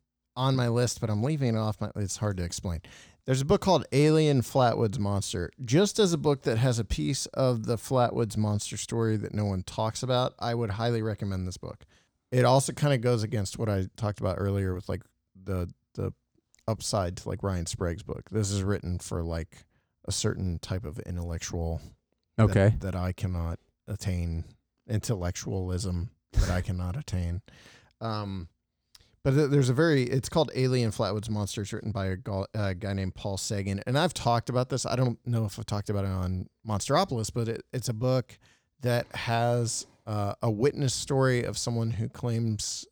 on my list, but I'm leaving it off. My, it's hard to explain. There's a book called Alien Flatwoods Monster, just as a book that has a piece of the Flatwoods Monster story that no one talks about. I would highly recommend this book it also kind of goes against what i talked about earlier with like the the upside to like ryan sprague's book this is written for like a certain type of intellectual okay that, that i cannot attain intellectualism that i cannot attain um, but there's a very it's called alien flatwoods monsters it's written by a guy named paul sagan and i've talked about this i don't know if i've talked about it on monsteropolis but it, it's a book that has uh, a witness story of someone who claims